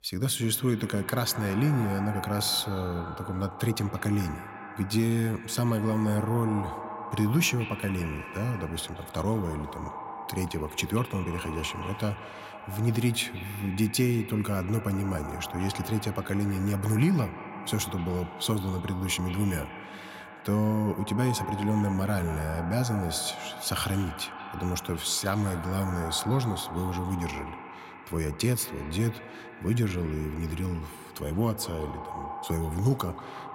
всегда существует такая красная линия, она как раз э, в таком на третьем поколении, где самая главная роль предыдущего поколения, да, допустим, там, второго или там, третьего к четвертому переходящему, это внедрить в детей только одно понимание, что если третье поколение не обнулило все, что было создано предыдущими двумя, то у тебя есть определенная моральная обязанность сохранить Потому что самая главная сложность вы уже выдержали. Твой отец, твой дед выдержал и внедрил в твоего отца или там своего внука,